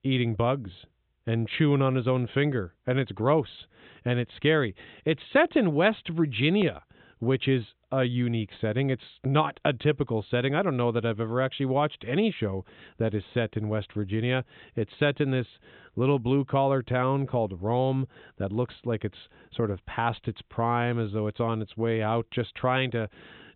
eating bugs and chewing on his own finger and it's gross and it's scary it's set in west virginia which is a unique setting. It's not a typical setting. I don't know that I've ever actually watched any show that is set in West Virginia. It's set in this little blue-collar town called Rome that looks like it's sort of past its prime as though it's on its way out just trying to